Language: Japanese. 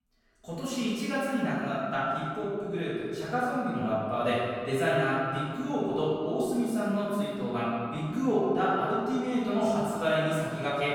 今年1月に亡くなったヒップホップグループシャカゾンビのラッパーでデザイナービッグオーこと大隅さんの追悼版ビッグオーダーアルティメイトの発売に先駆け